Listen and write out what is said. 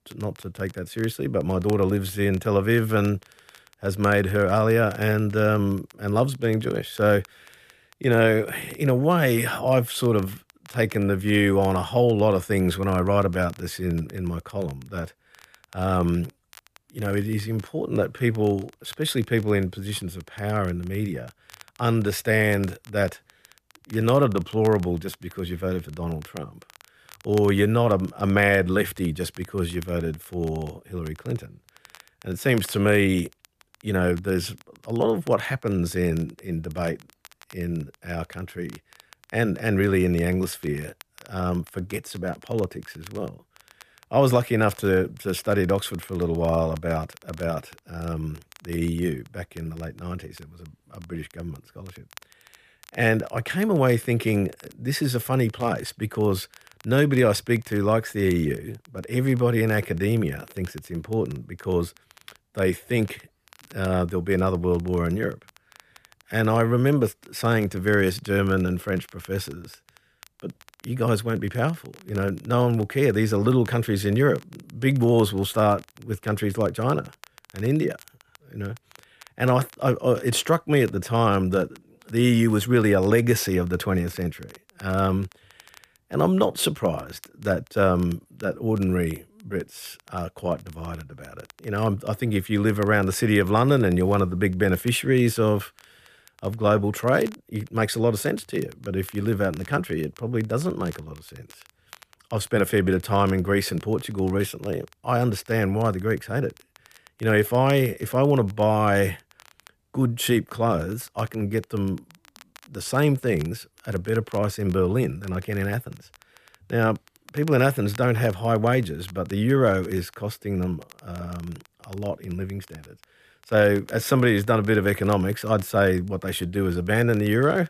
to, not to take that seriously, but my daughter lives in Tel Aviv and has made her Aliyah and um, and loves being Jewish. So, you know, in a way, I've sort of taken the view on a whole lot of things when I write about this in in my column that, um, you know, it is important that people, especially people in positions of power in the media, understand that you're not a deplorable just because you voted for Donald Trump. Or you're not a, a mad lefty just because you voted for Hillary Clinton. And it seems to me, you know, there's a lot of what happens in in debate in our country and, and really in the Anglosphere um, forgets about politics as well. I was lucky enough to, to study at Oxford for a little while about, about um, the EU back in the late 90s. It was a, a British government scholarship. And I came away thinking this is a funny place because nobody i speak to likes the eu, but everybody in academia thinks it's important because they think uh, there'll be another world war in europe. and i remember saying to various german and french professors, but you guys won't be powerful, you know, no one will care. these are little countries in europe. big wars will start with countries like china and india, you know. and I, I, I, it struck me at the time that the eu was really a legacy of the 20th century. Um, and I'm not surprised that um, that ordinary Brits are quite divided about it. You know, I'm, I think if you live around the city of London and you're one of the big beneficiaries of of global trade, it makes a lot of sense to you. But if you live out in the country, it probably doesn't make a lot of sense. I've spent a fair bit of time in Greece and Portugal recently. I understand why the Greeks hate it. You know, if I if I want to buy good, cheap clothes, I can get them. The same things at a better price in Berlin than I can in Athens. Now, people in Athens don't have high wages, but the euro is costing them um, a lot in living standards. So, as somebody who's done a bit of economics, I'd say what they should do is abandon the euro,